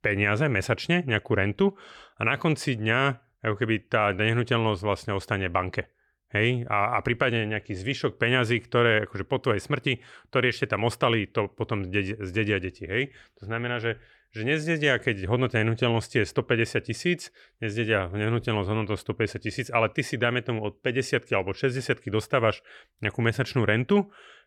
peniaze mesačne, nejakú rentu a na konci dňa, ako keby tá nehnuteľnosť vlastne ostane v banke. Hej? A, a, prípadne nejaký zvyšok peňazí, ktoré akože po tvojej smrti, ktoré ešte tam ostali, to potom de- zdedia deti. Hej? To znamená, že, že nezdedia, keď hodnota nehnuteľnosti je 150 tisíc, nezdedia nehnuteľnosť hodnotou 150 tisíc, ale ty si dáme tomu od 50 alebo 60 dostávaš nejakú mesačnú rentu